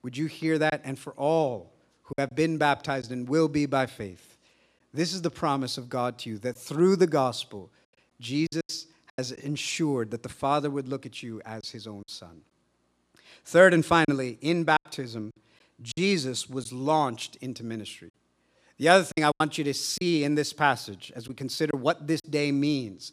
would you hear that? And for all who have been baptized and will be by faith, this is the promise of God to you that through the gospel, Jesus has ensured that the Father would look at you as his own son. Third and finally, in baptism, Jesus was launched into ministry. The other thing I want you to see in this passage as we consider what this day means